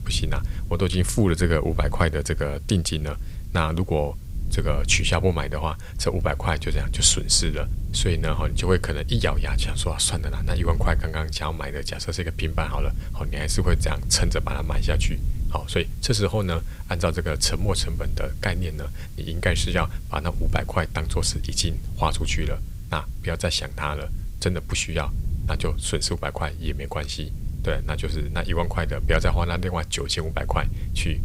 不行啊，我都已经付了这个五百块的这个定金了，那如果这个取消不买的话，这五百块就这样就损失了。所以呢，哈，你就会可能一咬牙，想说啊，算了啦，那一万块刚刚想要买的，假设是一个平板好了，好，你还是会这样撑着把它买下去，好，所以这时候呢，按照这个沉没成本的概念呢，你应该是要把那五百块当做是已经花出去了，那不要再想它了，真的不需要，那就损失五百块也没关系，对，那就是那一万块的不要再花，那另外九千五百块去。